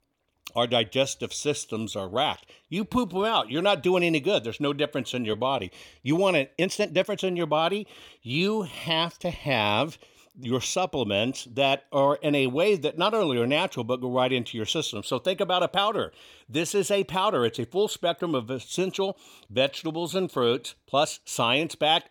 Our digestive systems are racked. You poop them out, you're not doing any good. There's no difference in your body. You want an instant difference in your body? You have to have your supplements that are in a way that not only are natural, but go right into your system. So think about a powder. This is a powder, it's a full spectrum of essential vegetables and fruits, plus science backed